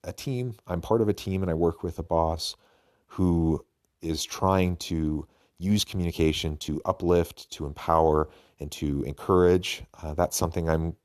a team, I'm part of a team, and I work with a boss who is trying to use communication to uplift, to empower, and to encourage, uh, that's something I'm